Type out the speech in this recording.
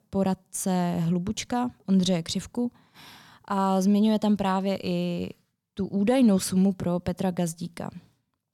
poradce Hlubučka, Ondřeje Křivku, a zmiňuje tam právě i tu údajnou sumu pro Petra Gazdíka.